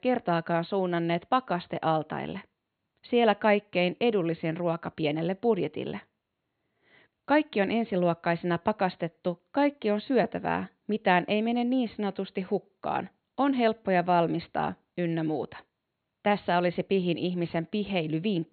kertaakaan suunnanneet pakaste altaille? Siellä kaikkein edullisen ruoka pienelle budjetille. Kaikki on ensiluokkaisena pakastettu, kaikki on syötävää, mitään ei mene niin sanotusti hukkaan. On helppoja valmistaa ynnä muuta. Tässä olisi pihin ihmisen